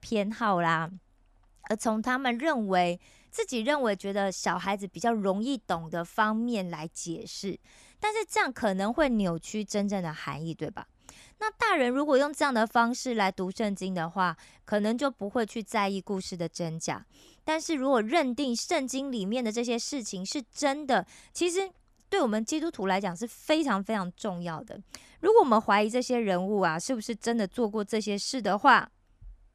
偏好啦，而从他们认为自己认为觉得小孩子比较容易懂的方面来解释，但是这样可能会扭曲真正的含义，对吧？那大人如果用这样的方式来读圣经的话，可能就不会去在意故事的真假。但是如果认定圣经里面的这些事情是真的，其实对我们基督徒来讲是非常非常重要的。如果我们怀疑这些人物啊是不是真的做过这些事的话